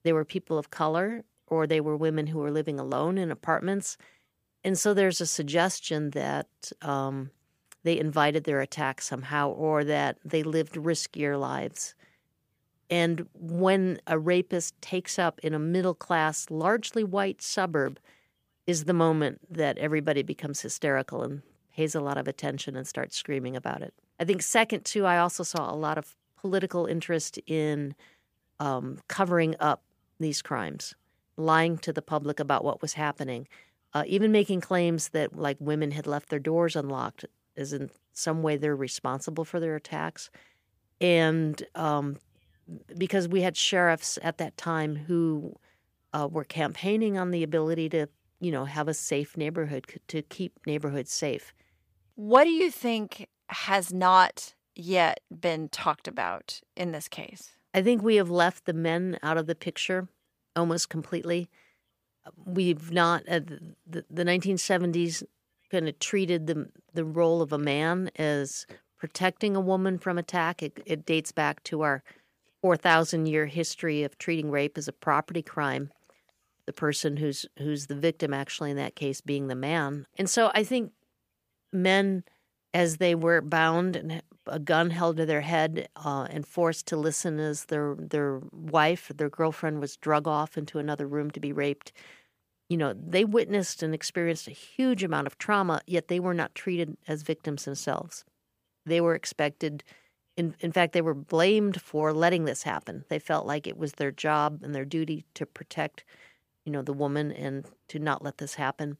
They were people of color, or they were women who were living alone in apartments, and so there's a suggestion that. Um, they invited their attack somehow, or that they lived riskier lives. And when a rapist takes up in a middle class, largely white suburb, is the moment that everybody becomes hysterical and pays a lot of attention and starts screaming about it. I think second, too, I also saw a lot of political interest in um, covering up these crimes, lying to the public about what was happening, uh, even making claims that like women had left their doors unlocked is in some way they're responsible for their attacks. And um, because we had sheriffs at that time who uh, were campaigning on the ability to, you know, have a safe neighborhood, to keep neighborhoods safe. What do you think has not yet been talked about in this case? I think we have left the men out of the picture almost completely. We've not, uh, the, the 1970s, kind of treated the, the role of a man as protecting a woman from attack. it, it dates back to our 4,000-year history of treating rape as a property crime. the person who's who's the victim actually in that case being the man. and so i think men, as they were bound and a gun held to their head uh, and forced to listen as their, their wife or their girlfriend was drug off into another room to be raped, you know they witnessed and experienced a huge amount of trauma yet they were not treated as victims themselves they were expected in, in fact they were blamed for letting this happen they felt like it was their job and their duty to protect you know the woman and to not let this happen